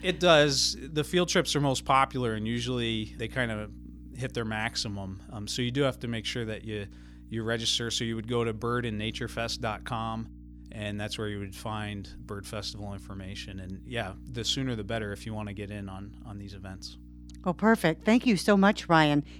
It does. The field trips are most popular and usually they kinda of, hit their maximum um, so you do have to make sure that you you register so you would go to bird and naturefest.com and that's where you would find bird festival information and yeah the sooner the better if you want to get in on on these events oh perfect thank you so much ryan